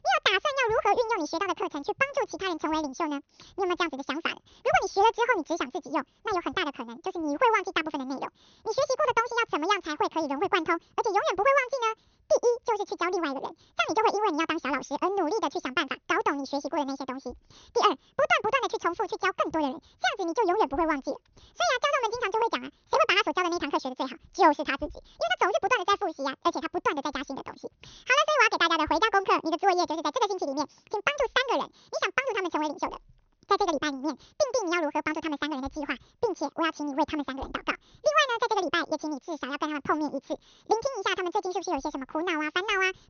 你有打算要如何运用你学到的课程去帮助其他人成为领袖呢？你有没有这样子的想法呢？如果你学了之后，你只想自己用，那有很大的可能就是你会忘记大部分的内容。你学习过的东西要怎么样才会可以融会贯通，而且永远不会忘记呢？第一就是去教另外一个人，这样你就会因为你要当小老师而努力的去想办法搞懂你学习过的那些东西。第二。不断不断的去重复，去教更多的人，这样子你就永远不会忘记了。所以啊，教授们经常就会讲啊，谁会把他所教的那一堂课学的最好，就是他自己，因为他总是不断的在复习呀、啊，而且他不断的在加新的东西。好了，所以我要给大家的回家功课，你的作业就是在这个星期里面，请帮助三个人，你想帮助他们成为领袖的，在这个礼拜里面。定定，你要如何帮助他们三个人的计划，并且我要请你为他们三个人祷告。另外呢，在这个礼拜也请你至少要跟他们碰面一次，聆听一下他们最近是不是有一些什么苦恼啊、烦恼啊